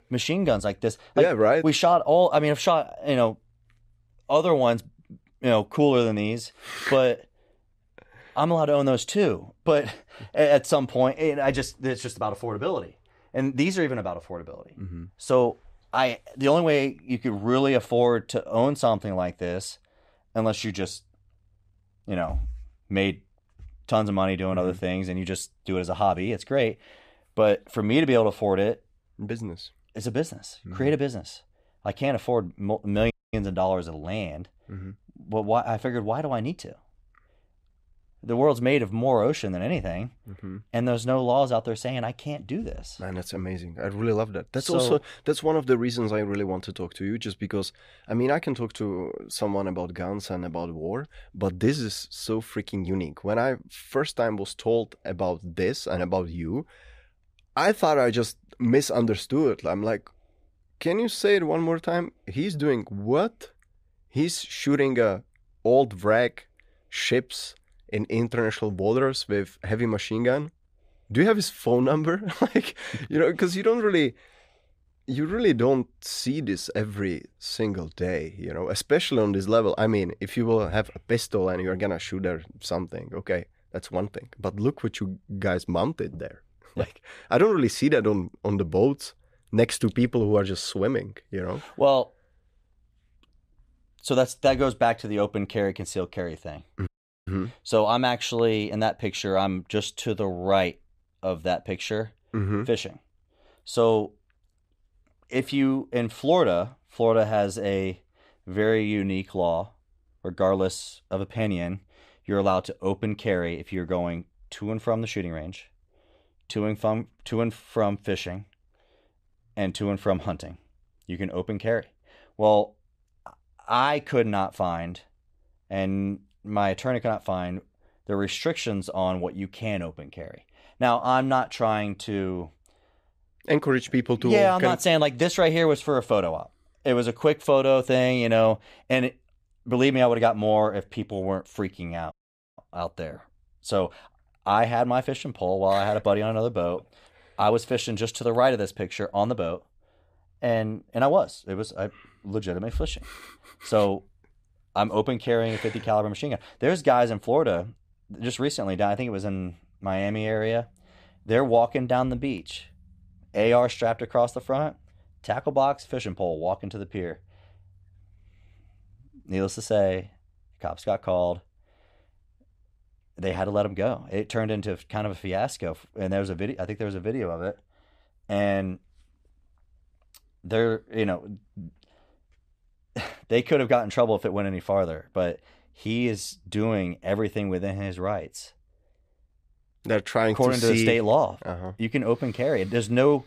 machine guns like this. Like, yeah, right. We shot all. I mean, I've shot you know, other ones, you know, cooler than these, but. I'm allowed to own those too, but at some point it, I just, it's just about affordability and these are even about affordability. Mm-hmm. So I, the only way you could really afford to own something like this, unless you just, you know, made tons of money doing mm-hmm. other things and you just do it as a hobby. It's great. But for me to be able to afford it. Business. It's a business, mm-hmm. create a business. I can't afford m- millions of dollars of land, mm-hmm. but why I figured, why do I need to? The world's made of more ocean than anything. Mm-hmm. And there's no laws out there saying, I can't do this. Man, that's amazing. I really love that. That's so, also, that's one of the reasons I really want to talk to you just because, I mean, I can talk to someone about guns and about war, but this is so freaking unique. When I first time was told about this and about you, I thought I just misunderstood. I'm like, can you say it one more time? He's doing what? He's shooting a old wreck ships in international borders with heavy machine gun do you have his phone number like you know because you don't really you really don't see this every single day you know especially on this level i mean if you will have a pistol and you're gonna shoot at something okay that's one thing but look what you guys mounted there yeah. like i don't really see that on on the boats next to people who are just swimming you know well so that's that goes back to the open carry conceal carry thing. Mm-hmm. So I'm actually in that picture, I'm just to the right of that picture, mm-hmm. fishing. So if you in Florida, Florida has a very unique law, regardless of opinion, you're allowed to open carry if you're going to and from the shooting range, to and from to and from fishing, and to and from hunting. You can open carry. Well, i could not find and my attorney could not find the restrictions on what you can open carry now i'm not trying to encourage people to yeah i'm carry. not saying like this right here was for a photo op it was a quick photo thing you know and it, believe me i would have got more if people weren't freaking out out there so i had my fishing pole while i had a buddy on another boat i was fishing just to the right of this picture on the boat and, and i was it was i legitimately fishing so i'm open carrying a 50 caliber machine gun there's guys in florida just recently down, i think it was in miami area they're walking down the beach ar strapped across the front tackle box fishing pole walking to the pier needless to say cops got called they had to let him go it turned into kind of a fiasco and there was a video i think there was a video of it and they you know, they could have gotten in trouble if it went any farther, but he is doing everything within his rights. They're trying to, to see. According to the state law, uh-huh. you can open carry. There's no